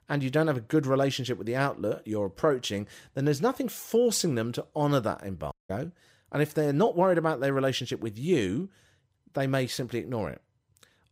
and you don't have a good relationship with the outlet you're approaching, then there's nothing forcing them to honor that embargo. And if they're not worried about their relationship with you, they may simply ignore it.